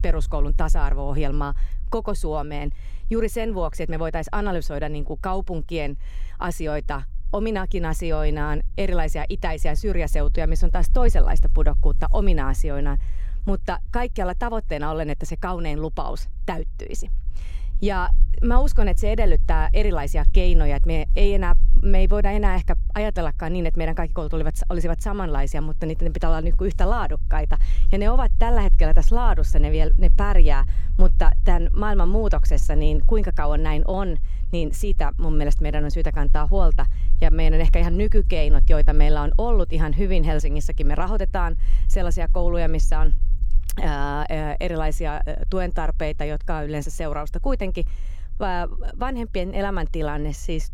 peruskoulun tasa-arvo-ohjelmaa koko Suomeen. Juuri sen vuoksi, että me voitaisiin analysoida niin kuin kaupunkien asioita ominakin asioinaan, erilaisia itäisiä syrjäseutuja, missä on taas toisenlaista pudokkuutta omina asioinaan. Mutta kaikkialla tavoitteena ollen, että se kaunein lupaus täyttyisi. Ja mä uskon, että se edellyttää erilaisia keinoja. Että me, ei enää, me ei voida enää ehkä ajatellakaan niin, että meidän kaikki koulut olivat, olisivat samanlaisia, mutta niiden pitää olla yhtä laadukkaita. Ja ne ovat tällä hetkellä tässä laadussa, ne, vielä, ne pärjää, mutta tämän maailman muutoksessa, niin kuinka kauan näin on, niin siitä mun mielestä meidän on syytä kantaa huolta. Ja meidän on ehkä ihan nykykeinot, joita meillä on ollut ihan hyvin Helsingissäkin, me rahoitetaan sellaisia kouluja, missä on ää, erilaisia tuen tarpeita, jotka on yleensä seurausta kuitenkin Vanhempien elämäntilanne, siis